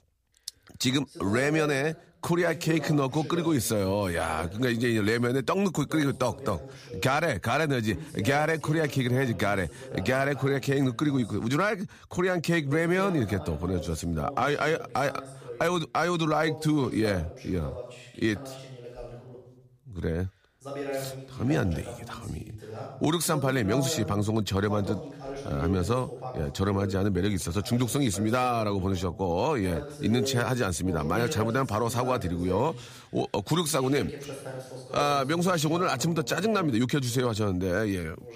지금 라면에 코리아 케이크 넣고 끓이고 있어요. 야, 그러니까 이제 라면에 떡 넣고 끓이고 떡떡. 갸레, 갸레 넣지. 갸레 코리아 케이크를 해지. 야 갸레. 갸레 코리아 케이크 넣 끓이고 있고요. 우주라이크 코리안 케이크 라면 이렇게 또 보내 주셨습니다. 아이 o u l d 아이 우도 아이오도 라이크 투. 예. 예. 이 그래. 담이 안돼 이게 담이. 오 6, 3, 8, 레 명수 씨 방송은 저렴한 듯. 하면서 예, 저렴하지 않은 매력이 있어서 중독성이 있습니다라고 보내셨고 주 예, 있는 채 하지 않습니다. 만약 잘못되면 바로 사과드리고요. 구륙사구님 명수 하시 오늘 아침부터 짜증 납니다. 욕해주세요 하셨는데 예,